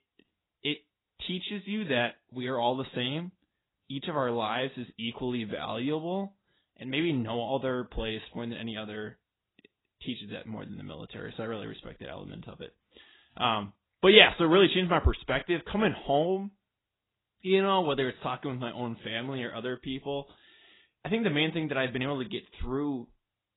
it teaches you that we are all the same each of our lives is equally valuable and maybe no other place more than any other teaches that more than the military so i really respect that element of it um but yeah so it really changed my perspective coming home you know whether it's talking with my own family or other people i think the main thing that i've been able to get through